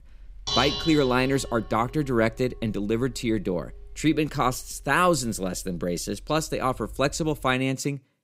Bite Clear Liners are doctor directed and delivered to your door. Treatment costs thousands less than braces. Plus, they offer flexible financing,